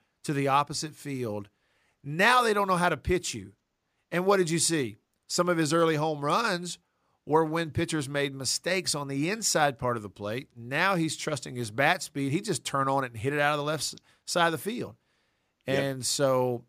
to the opposite field now they don't know how to pitch you and what did you see some of his early home runs were when pitchers made mistakes on the inside part of the plate now he's trusting his bat speed he just turn on it and hit it out of the left side of the field and yep. so